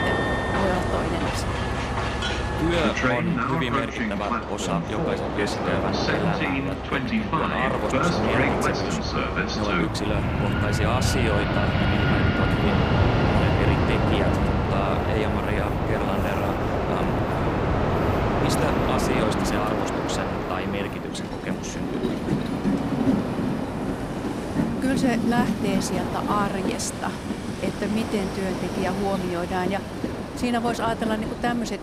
voi olla toinen asia. Työ on hyvin merkittävä osa jokaisen työssä käyvän elämää. Ja tietenkin työn arvostus ja merkitsevyys, ne ovat yksilökohtaisia asioita ja niihin vaikuttavat hyvin monet eri tekijät. Mutta ei Maria Kerlander, ähm, mistä asioista se arvostuksen tai merkityksen kokemus syntyy työntekijälle? Kyllä se lähtee sieltä arjesta että miten työntekijä huomioidaan ja Siinä voisi ajatella niin kuin tämmöiset